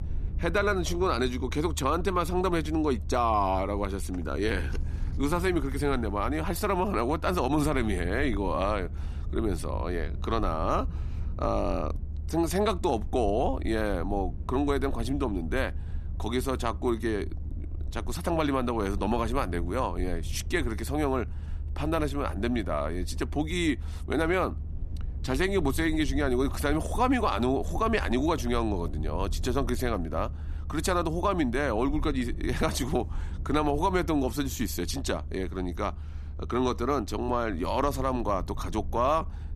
해달라는 친구는 안 해주고 계속 저한테만 상담해주는 거 있자라고 하셨습니다 예 의사 선생님이 그렇게 생각했네뭐 아니 할 사람은 안 하고 딴 사람 없는 사람이 해 이거 아 그러면서 예 그러나 아~ 어, 생각도 없고 예뭐 그런 거에 대한 관심도 없는데 거기서 자꾸 이렇게 자꾸 사탕발리 한다고 해서 넘어가시면 안되고요예 쉽게 그렇게 성형을 판단하시면 안 됩니다 예 진짜 보기 왜냐면 잘생긴 게 못생긴 게 중요 한 아니고 그 사람이 호감이고 아니고 호감이 아니고가 중요한 거거든요. 진짜 전 그렇게 생각합니다. 그렇지 않아도 호감인데 얼굴까지 해 가지고 그나마 호감했던 거 없어질 수 있어요. 진짜 예 그러니까 그런 것들은 정말 여러 사람과 또 가족과